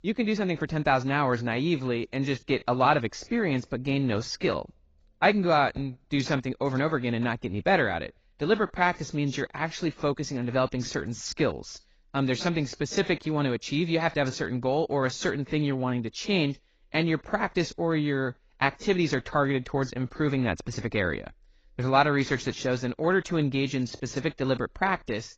you can do something for 10,000 hours naively and just get a lot of experience, but gain no skill. I can go out and do something over and over again and not get any better at it. Deliberate practice means you're actually focusing on developing certain skills. Um, there's something specific you want to achieve. You have to have a certain goal or a certain thing you're wanting to change, and your practice or your activities are targeted towards improving that specific area. There's a lot of research that shows in order to engage in specific deliberate practice,